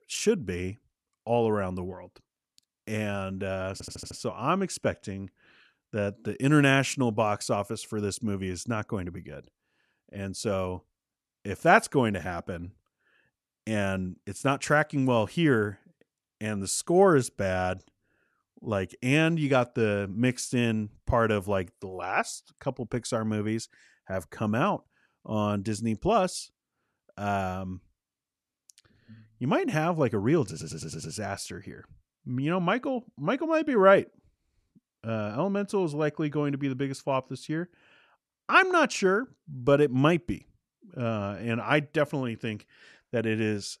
should be all around the world and uh, so i'm expecting that the international box office for this movie is not going to be good and so if that's going to happen and it's not tracking well here and the score is bad like and you got the mixed in part of like the last couple Pixar movies have come out on Disney Plus um you might have like a real disaster here you know michael michael might be right uh elemental is likely going to be the biggest flop this year i'm not sure but it might be uh and i definitely think that it is